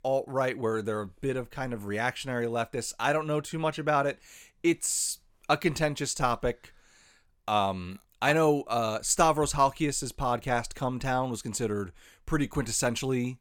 alt-right, where they're a bit of kind of reactionary leftists. I don't know too much about it. It's a contentious topic. Um, I know uh, Stavros Halkias' podcast, Come Town, was considered pretty quintessentially